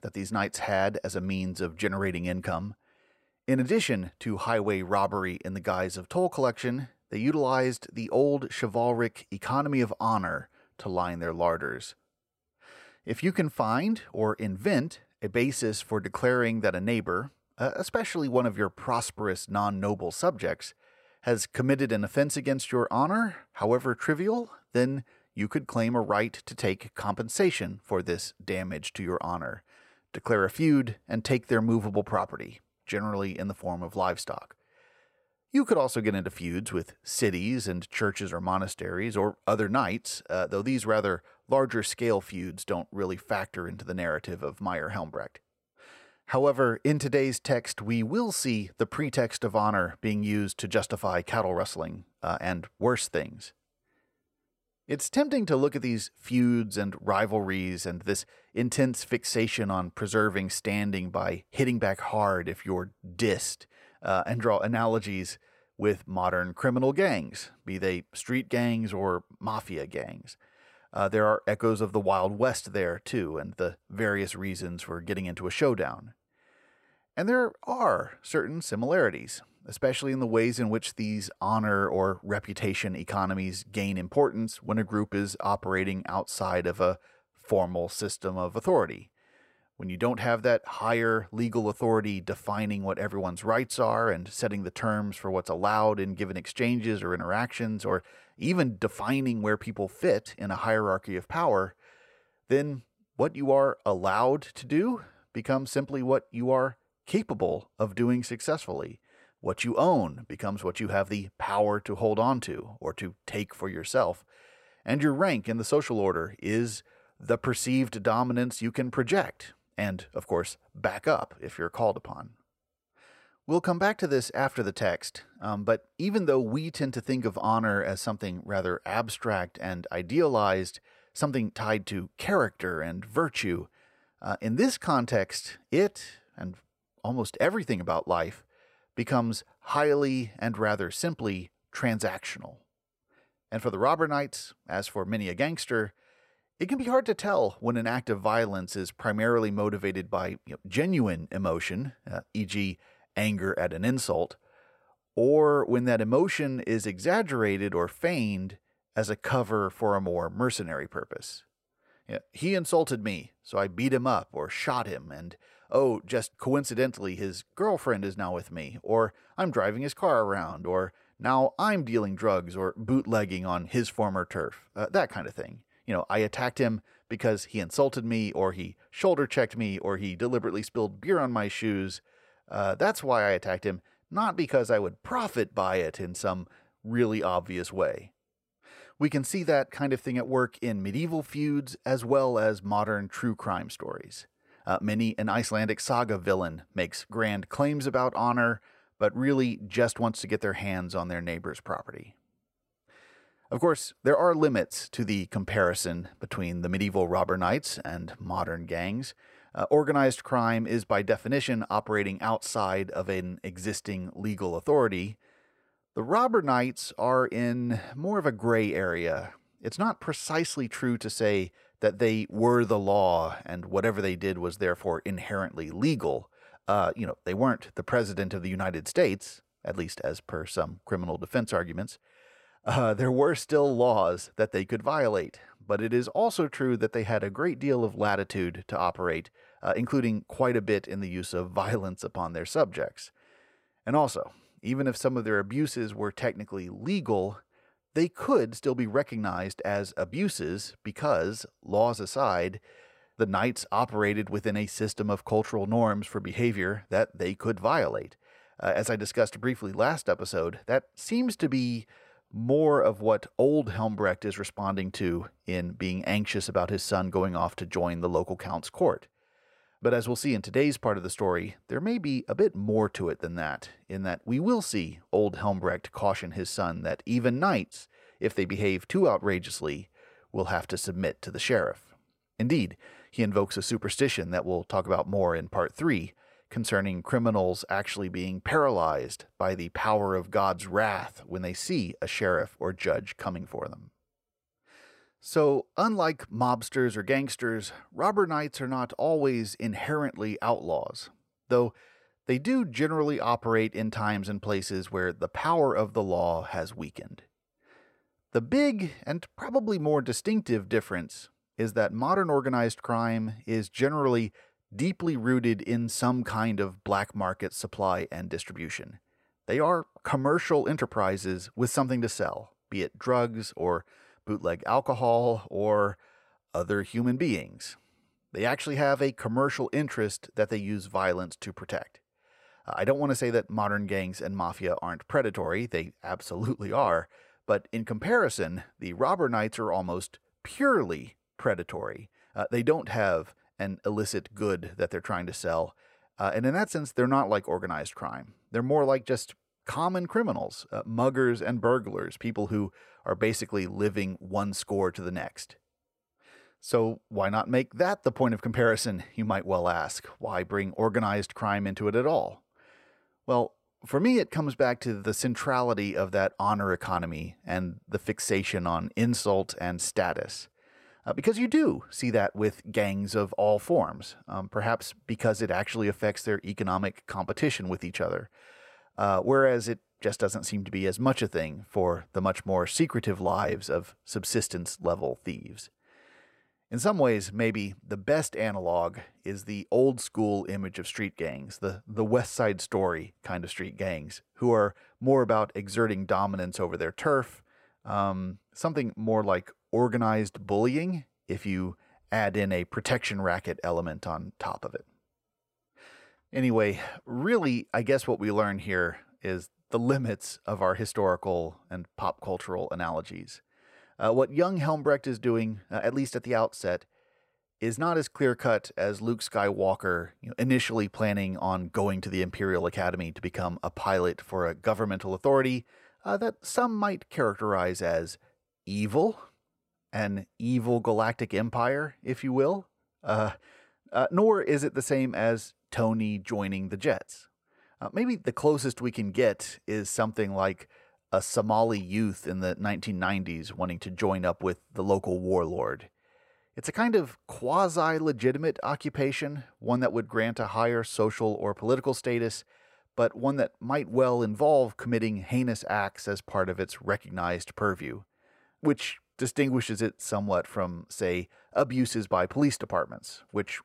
that these knights had as a means of generating income. In addition to highway robbery in the guise of toll collection, they utilized the old chivalric economy of honor to line their larders. If you can find or invent a basis for declaring that a neighbor, especially one of your prosperous non noble subjects, has committed an offense against your honor, however trivial, then you could claim a right to take compensation for this damage to your honor, declare a feud, and take their movable property, generally in the form of livestock. You could also get into feuds with cities and churches or monasteries or other knights, uh, though these rather larger scale feuds don't really factor into the narrative of Meyer Helmbrecht. However, in today's text, we will see the pretext of honor being used to justify cattle rustling uh, and worse things. It's tempting to look at these feuds and rivalries and this intense fixation on preserving standing by hitting back hard if you're dissed uh, and draw analogies with modern criminal gangs, be they street gangs or mafia gangs. Uh, there are echoes of the Wild West there, too, and the various reasons for getting into a showdown. And there are certain similarities, especially in the ways in which these honor or reputation economies gain importance when a group is operating outside of a formal system of authority. When you don't have that higher legal authority defining what everyone's rights are and setting the terms for what's allowed in given exchanges or interactions, or even defining where people fit in a hierarchy of power, then what you are allowed to do becomes simply what you are. Capable of doing successfully. What you own becomes what you have the power to hold on to or to take for yourself, and your rank in the social order is the perceived dominance you can project and, of course, back up if you're called upon. We'll come back to this after the text, um, but even though we tend to think of honor as something rather abstract and idealized, something tied to character and virtue, uh, in this context, it and Almost everything about life becomes highly and rather simply transactional. And for the Robber Knights, as for many a gangster, it can be hard to tell when an act of violence is primarily motivated by you know, genuine emotion, uh, e.g., anger at an insult, or when that emotion is exaggerated or feigned as a cover for a more mercenary purpose. He insulted me, so I beat him up or shot him. And oh, just coincidentally, his girlfriend is now with me, or I'm driving his car around, or now I'm dealing drugs or bootlegging on his former turf, uh, that kind of thing. You know, I attacked him because he insulted me, or he shoulder checked me, or he deliberately spilled beer on my shoes. Uh, that's why I attacked him, not because I would profit by it in some really obvious way. We can see that kind of thing at work in medieval feuds as well as modern true crime stories. Uh, many an Icelandic saga villain makes grand claims about honor, but really just wants to get their hands on their neighbor's property. Of course, there are limits to the comparison between the medieval robber knights and modern gangs. Uh, organized crime is, by definition, operating outside of an existing legal authority. The robber knights are in more of a gray area. It's not precisely true to say that they were the law and whatever they did was therefore inherently legal. Uh, you know, they weren't the President of the United States, at least as per some criminal defense arguments. Uh, there were still laws that they could violate, but it is also true that they had a great deal of latitude to operate, uh, including quite a bit in the use of violence upon their subjects. And also, even if some of their abuses were technically legal, they could still be recognized as abuses because, laws aside, the knights operated within a system of cultural norms for behavior that they could violate. Uh, as I discussed briefly last episode, that seems to be more of what old Helmbrecht is responding to in being anxious about his son going off to join the local count's court. But as we'll see in today's part of the story, there may be a bit more to it than that, in that we will see old Helmbrecht caution his son that even knights, if they behave too outrageously, will have to submit to the sheriff. Indeed, he invokes a superstition that we'll talk about more in part three concerning criminals actually being paralyzed by the power of God's wrath when they see a sheriff or judge coming for them. So, unlike mobsters or gangsters, robber knights are not always inherently outlaws, though they do generally operate in times and places where the power of the law has weakened. The big and probably more distinctive difference is that modern organized crime is generally deeply rooted in some kind of black market supply and distribution. They are commercial enterprises with something to sell, be it drugs or Bootleg alcohol or other human beings. They actually have a commercial interest that they use violence to protect. Uh, I don't want to say that modern gangs and mafia aren't predatory. They absolutely are. But in comparison, the robber knights are almost purely predatory. Uh, they don't have an illicit good that they're trying to sell. Uh, and in that sense, they're not like organized crime. They're more like just. Common criminals, uh, muggers and burglars, people who are basically living one score to the next. So, why not make that the point of comparison, you might well ask? Why bring organized crime into it at all? Well, for me, it comes back to the centrality of that honor economy and the fixation on insult and status. Uh, because you do see that with gangs of all forms, um, perhaps because it actually affects their economic competition with each other. Uh, whereas it just doesn't seem to be as much a thing for the much more secretive lives of subsistence level thieves. In some ways, maybe the best analog is the old school image of street gangs, the, the West Side Story kind of street gangs, who are more about exerting dominance over their turf, um, something more like organized bullying if you add in a protection racket element on top of it. Anyway, really, I guess what we learn here is the limits of our historical and pop cultural analogies. Uh, what young Helmbrecht is doing, uh, at least at the outset, is not as clear cut as Luke Skywalker, you know, initially planning on going to the Imperial Academy to become a pilot for a governmental authority uh, that some might characterize as evil, an evil galactic empire, if you will. Uh, uh, nor is it the same as Tony joining the jets. Uh, Maybe the closest we can get is something like a Somali youth in the 1990s wanting to join up with the local warlord. It's a kind of quasi legitimate occupation, one that would grant a higher social or political status, but one that might well involve committing heinous acts as part of its recognized purview, which distinguishes it somewhat from, say, abuses by police departments, which